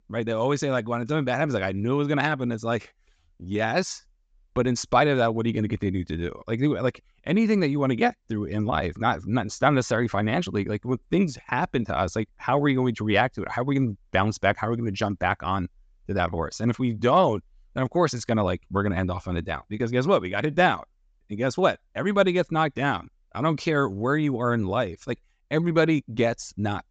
right? They always say, like, when it's something bad happens, like I knew it was gonna happen. It's like, yes, but in spite of that, what are you gonna continue to do? Like like anything that you want to get through in life, not not necessarily financially, like when things happen to us, like how are we going to react to it? How are we gonna bounce back? How are we gonna jump back on to that horse? And if we don't, then of course it's gonna like we're gonna end off on a down. Because guess what? We got it down, and guess what? Everybody gets knocked down. I don't care where you are in life, like. Everybody gets